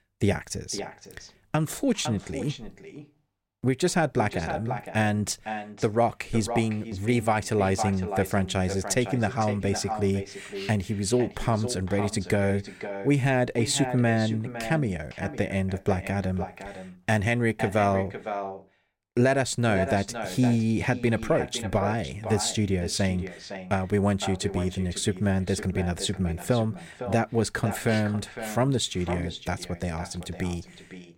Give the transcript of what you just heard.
the actors. unfortunately, we've just had black adam and the rock. he's been revitalizing the franchise. taking the helm, basically. and he was all pumped and ready to go. we had a superman cameo at the end of black adam. and henry cavill let us know that he had been approached by the studio saying, uh, we want you to be the next Superman, there's gonna be another Superman film. That was confirmed from the studio, that's what they asked him to be.